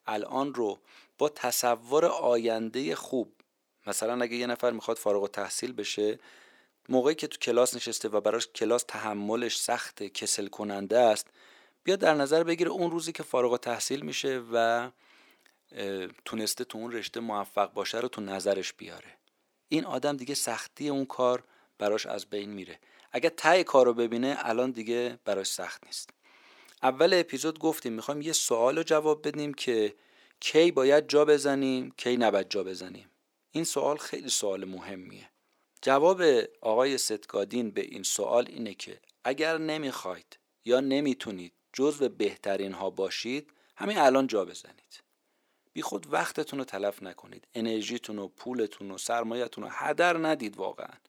الان رو با تصور آینده خوب مثلا اگه یه نفر میخواد فارغ و تحصیل بشه موقعی که تو کلاس نشسته و براش کلاس تحملش سخت کسل کننده است بیا در نظر بگیر اون روزی که فارغ و تحصیل میشه و تونسته تو اون رشته موفق باشه رو تو نظرش بیاره این آدم دیگه سختی اون کار براش از بین میره اگر تای کار رو ببینه الان دیگه براش سخت نیست اول اپیزود گفتیم میخوایم یه سوال رو جواب بدیم که کی باید جا بزنیم کی نباید جا بزنیم این سوال خیلی سوال مهمیه جواب آقای ستگادین به این سوال اینه که اگر نمیخواید یا نمیتونید جزو بهترین ها باشید همین الان جا بزنید بی خود وقتتون رو تلف نکنید انرژیتون و پولتون و سرمایهتون رو هدر ندید واقعا